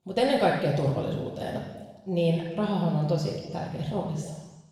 mutta ennen kaikkea turvallisuuteen, niin rahahan on tosi tärkeä roolissa.